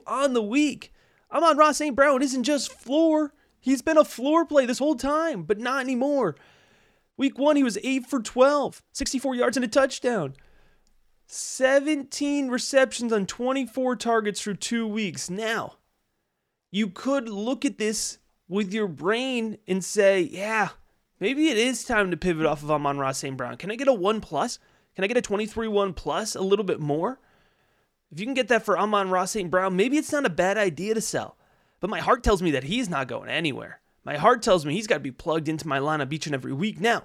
on the week i'm on ross St. brown it isn't just floor he's been a floor play this whole time but not anymore week 1 he was 8 for 12 64 yards and a touchdown 17 receptions on 24 targets for two weeks. Now, you could look at this with your brain and say, "Yeah, maybe it is time to pivot off of Amon Ross Saint Brown." Can I get a one plus? Can I get a 23 one plus? A little bit more. If you can get that for Amon Ross Saint Brown, maybe it's not a bad idea to sell. But my heart tells me that he's not going anywhere. My heart tells me he's got to be plugged into my lineup each and every week. Now,